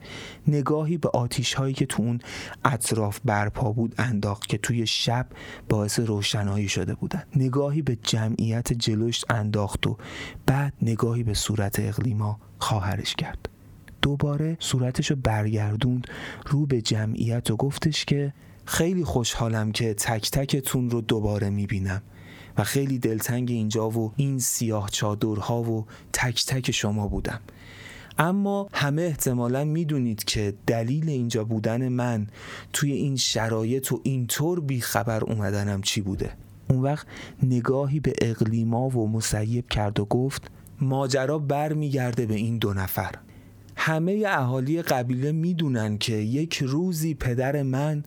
نگاهی به آتیش هایی که تو اون اطراف برپا بود انداخت که توی شب باعث روشنایی شده بودن نگاهی به جمعیت جلوش انداخت و بعد نگاهی به صورت اقلیما خواهرش کرد دوباره صورتش رو برگردوند رو به جمعیت و گفتش که خیلی خوشحالم که تک, تک, تک تون رو دوباره میبینم و خیلی دلتنگ اینجا و این سیاه چادرها و تک تک شما بودم اما همه احتمالا میدونید که دلیل اینجا بودن من توی این شرایط و اینطور بیخبر خبر اومدنم چی بوده اون وقت نگاهی به اقلیما و مصیب کرد و گفت ماجرا برمیگرده به این دو نفر همه اهالی قبیله میدونن که یک روزی پدر من